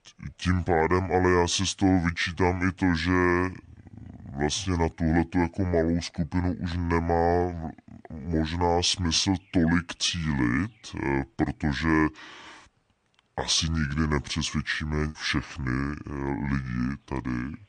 tím pádem, ale já si z toho vyčítám i to, že vlastně na tuhletu jako malou skupinu už nemá možná smysl tolik cílit, protože asi nikdy nepřesvědčíme všechny lidi tady,